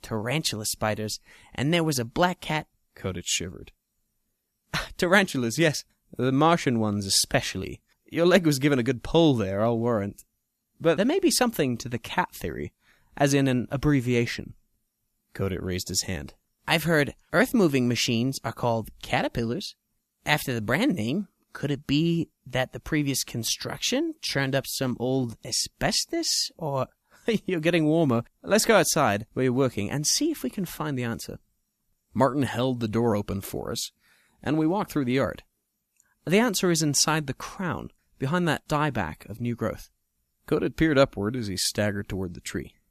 tarantula spiders, and there was a black cat. Cotah shivered. Tarantulas, yes, the Martian ones especially. Your leg was given a good pull there, I'll warrant. But there may be something to the cat theory, as in an abbreviation. Coded raised his hand. I've heard earth moving machines are called caterpillars. After the brand name, could it be that the previous construction churned up some old asbestos or you're getting warmer? Let's go outside where you're working and see if we can find the answer. Martin held the door open for us and we walked through the yard. The answer is inside the crown, behind that dieback of new growth. Coded peered upward as he staggered toward the tree.